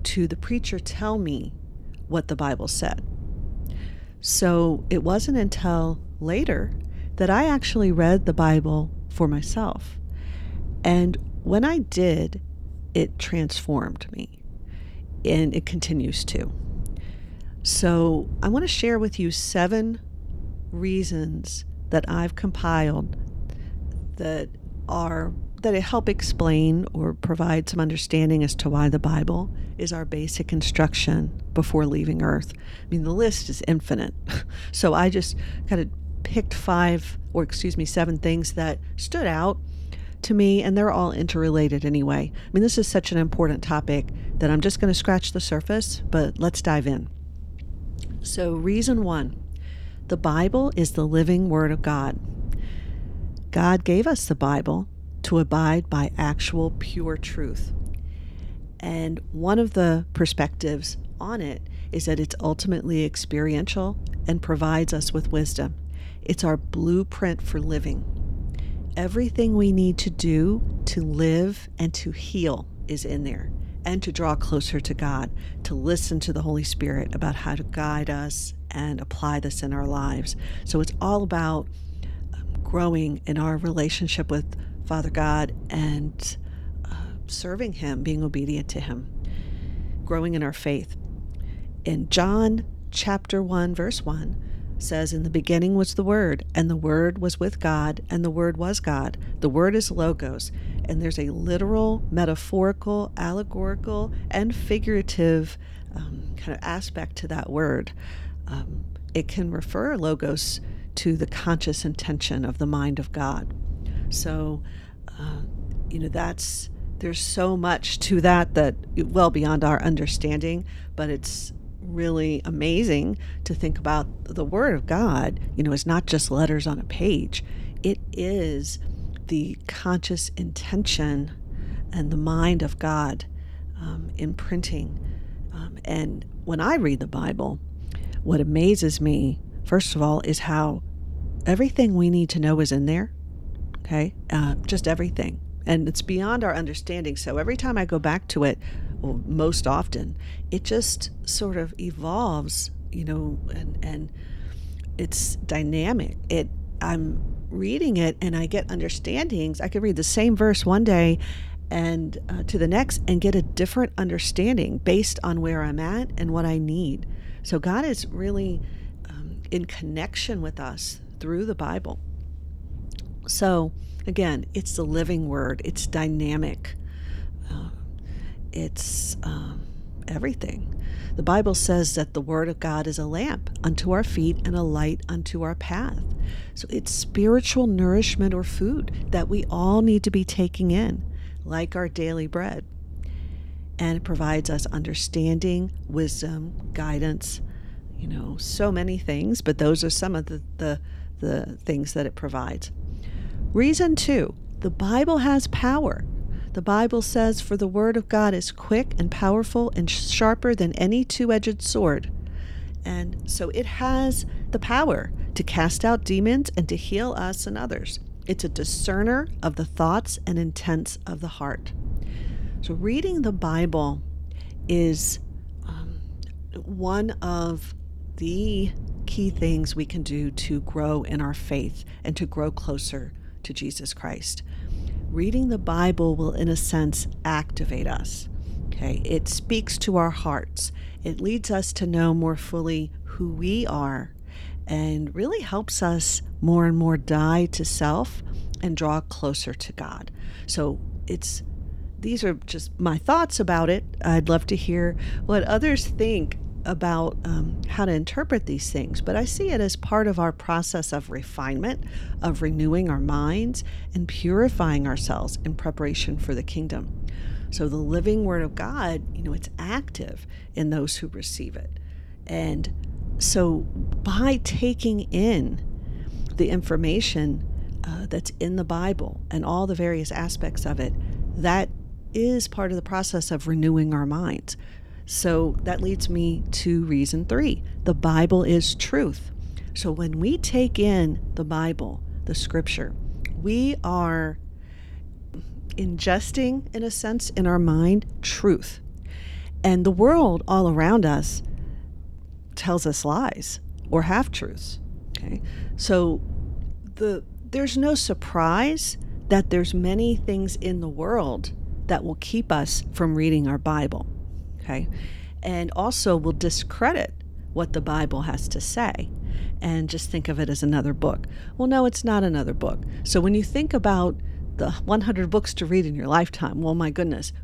To the preacher, tell me what the Bible said. So it wasn't until later that I actually read the Bible for myself. And when I did, it transformed me and it continues to. So I want to share with you seven reasons that I've compiled that are that it help explain or provide some understanding as to why the bible is our basic instruction before leaving earth i mean the list is infinite so i just kind of picked five or excuse me seven things that stood out to me and they're all interrelated anyway i mean this is such an important topic that i'm just going to scratch the surface but let's dive in so reason one the bible is the living word of god god gave us the bible to abide by actual pure truth. And one of the perspectives on it is that it's ultimately experiential and provides us with wisdom. It's our blueprint for living. Everything we need to do to live and to heal is in there and to draw closer to God, to listen to the Holy Spirit about how to guide us and apply this in our lives. So it's all about growing in our relationship with. Father God and uh, serving Him, being obedient to Him, growing in our faith. In John chapter 1, verse 1 says, In the beginning was the Word, and the Word was with God, and the Word was God. The Word is Logos. And there's a literal, metaphorical, allegorical, and figurative um, kind of aspect to that word. Um, it can refer Logos to the conscious intention of the mind of God. So, uh, you know, that's there's so much to that that well beyond our understanding, but it's really amazing to think about the Word of God. You know, it's not just letters on a page, it is the conscious intention and the mind of God um, in printing. Um, and when I read the Bible, what amazes me, first of all, is how everything we need to know is in there okay uh, just everything and it's beyond our understanding so every time i go back to it well, most often it just sort of evolves you know and and it's dynamic it i'm reading it and i get understandings i could read the same verse one day and uh, to the next and get a different understanding based on where i'm at and what i need so god is really um, in connection with us through the bible so again, it's the living word. It's dynamic. Uh, it's um, everything. The Bible says that the word of God is a lamp unto our feet and a light unto our path. So it's spiritual nourishment or food that we all need to be taking in, like our daily bread. And it provides us understanding, wisdom, guidance, you know, so many things, but those are some of the, the, the things that it provides. Reason two, the Bible has power. The Bible says, For the word of God is quick and powerful and sharper than any two edged sword. And so it has the power to cast out demons and to heal us and others. It's a discerner of the thoughts and intents of the heart. So, reading the Bible is um, one of the key things we can do to grow in our faith and to grow closer to Jesus Christ. Reading the Bible will in a sense activate us. Okay? It speaks to our hearts. It leads us to know more fully who we are and really helps us more and more die to self and draw closer to God. So, it's these are just my thoughts about it. I'd love to hear what others think. About um, how to interpret these things, but I see it as part of our process of refinement, of renewing our minds and purifying ourselves in preparation for the kingdom. So, the living word of God, you know, it's active in those who receive it. And so, by taking in the information uh, that's in the Bible and all the various aspects of it, that is part of the process of renewing our minds so that leads me to reason three the bible is truth so when we take in the bible the scripture we are ingesting in a sense in our mind truth and the world all around us tells us lies or half-truths okay? so the, there's no surprise that there's many things in the world that will keep us from reading our bible and also will discredit what the Bible has to say and just think of it as another book. Well no it's not another book So when you think about the 100 books to read in your lifetime, well my goodness